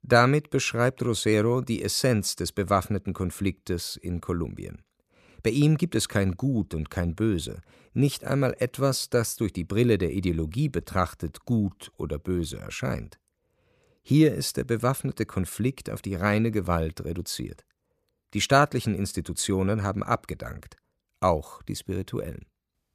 Damit beschreibt Rosero die Essenz des bewaffneten Konfliktes in Kolumbien. Bei ihm gibt es kein Gut und kein Böse, nicht einmal etwas, das durch die Brille der Ideologie betrachtet gut oder böse erscheint. Hier ist der bewaffnete Konflikt auf die reine Gewalt reduziert. Die staatlichen Institutionen haben abgedankt, auch die spirituellen.